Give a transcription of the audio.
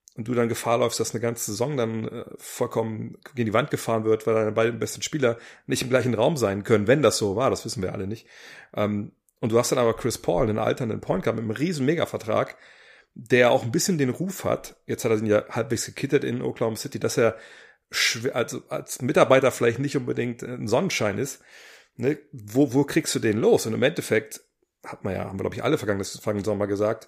Und du dann Gefahr läufst, dass eine ganze Saison dann vollkommen gegen die Wand gefahren wird, weil deine beiden besten Spieler nicht im gleichen Raum sein können, wenn das so war. Das wissen wir alle nicht. Und du hast dann aber Chris Paul, den alternden Point Guard, mit einem riesen Mega-Vertrag, der auch ein bisschen den Ruf hat, jetzt hat er ihn ja halbwegs gekittet in Oklahoma City, dass er als Mitarbeiter vielleicht nicht unbedingt ein Sonnenschein ist. Wo, wo kriegst du den los? Und im Endeffekt hat man ja, haben wir glaube ich alle vergangenen Sommer gesagt,